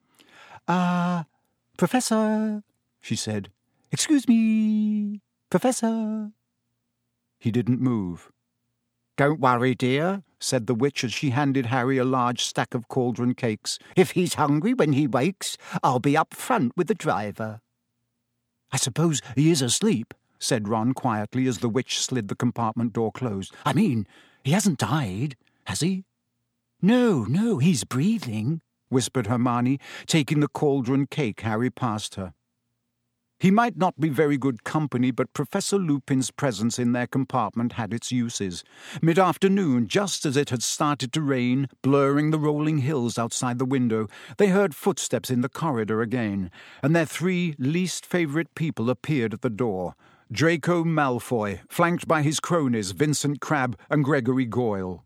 Ah, uh, Professor, she said. Excuse me, Professor. He didn't move. Don't worry, dear, said the witch as she handed Harry a large stack of cauldron cakes. If he's hungry when he wakes, I'll be up front with the driver. I suppose he is asleep. Said Ron quietly as the witch slid the compartment door closed. I mean, he hasn't died, has he? No, no, he's breathing, whispered Hermione, taking the cauldron cake Harry passed her. He might not be very good company, but Professor Lupin's presence in their compartment had its uses. Mid afternoon, just as it had started to rain, blurring the rolling hills outside the window, they heard footsteps in the corridor again, and their three least favorite people appeared at the door. Draco Malfoy, flanked by his cronies Vincent Crabbe and Gregory Goyle.